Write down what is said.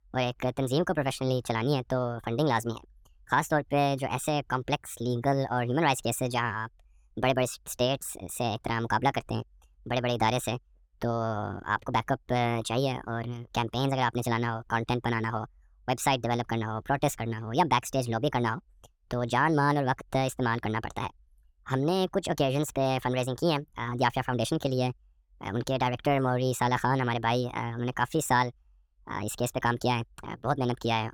اور ایک تنظیم کو پروفیشنلی چلانی ہے تو فنڈنگ لازمی ہے خاص طور پہ جو ایسے کمپلیکس لیگل اور ہیومن رائٹس کیسز جہاں آپ بڑے بڑے سٹیٹس سے ایک طرح مقابلہ کرتے ہیں بڑے بڑے ادارے سے تو آپ کو بیک اپ چاہیے اور کیمپینز اگر آپ نے چلانا ہو کانٹینٹ بنانا ہو ویب سائٹ ڈیولپ کرنا ہو پروٹیسٹ کرنا ہو یا بیک سٹیج لابی کرنا ہو تو جان مال اور وقت استعمال کرنا پڑتا ہے ہم نے کچھ اوکیجنس پہ فنڈ ریزنگ کی ہیں دعفیہ فاؤنڈیشن کے لیے ان کے ڈائریکٹر موری سالح خان ہمارے بھائی انہوں ہم نے کافی سال اس کیس پہ کام کیا ہے بہت محنت کیا ہے